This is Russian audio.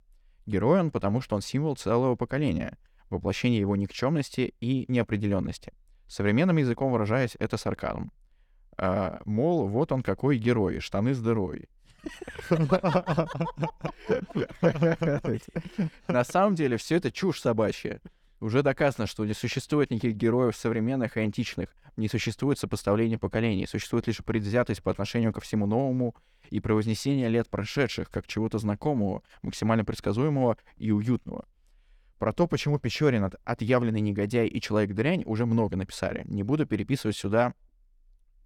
Герой он, потому что он символ целого поколения, воплощение его никчемности и неопределенности. Современным языком выражаясь, это сарказм. А, мол, вот он какой герой, штаны здоровья. На самом деле все это чушь собачья. Уже доказано, что не существует никаких героев современных и античных. Не существует сопоставления поколений. Существует лишь предвзятость по отношению ко всему новому и провознесение лет прошедших как чего-то знакомого, максимально предсказуемого и уютного. Про то, почему Печорин от отъявленный негодяй и человек-дрянь уже много написали. Не буду переписывать сюда